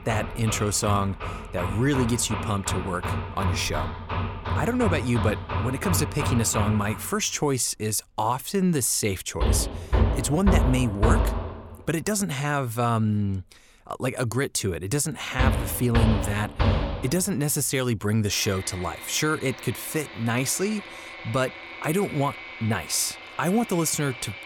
that intro song that really gets you pumped to work on your show. I don't know about you, but when it comes to picking a song, my first choice is often the safe choice. It's one that may work. But it doesn't have,, um, like a grit to it. It doesn't have the feeling that it doesn't necessarily bring the show to life. Sure, it could fit nicely, but I don't want nice. I want the listener to